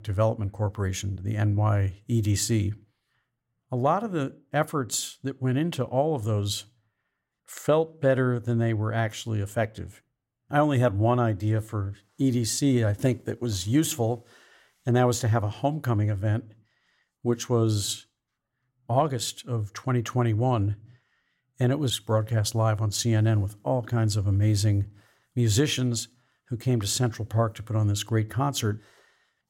Development Corporation, the NYEDC. A lot of the efforts that went into all of those felt better than they were actually effective. I only had one idea for EDC, I think, that was useful, and that was to have a homecoming event, which was August of 2021. And it was broadcast live on CNN with all kinds of amazing musicians who came to Central Park to put on this great concert.